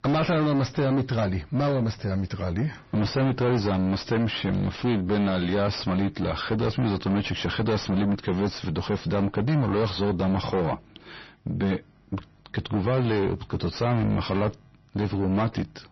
אמרת לנו המסטה המיטרלי. מהו המסטה המיטרלי? המסטה המיטרלי זה המסטה שמפריד בין העלייה השמאלית לחדר השמאלי, זאת אומרת שכשהחדר השמאלי מתכווץ ודוחף דם קדימה, לא יחזור ב- כתגובה, ל- כתוצאה ממחלת... לב רומטית,